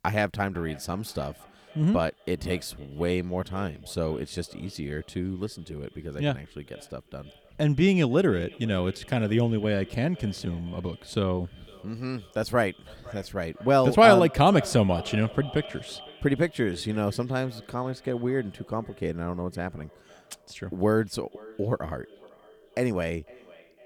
I have time to read some stuff, mm-hmm. but it takes way more time. So it's just easier to listen to it because I yeah. can actually get stuff done. And being illiterate, you know, it's kind of the only way I can consume a book. So. Mm-hmm. that's right that's right well that's why um, i like comics so much you know pretty pictures pretty pictures you know sometimes comics get weird and too complicated and i don't know what's happening it's true words or art anyway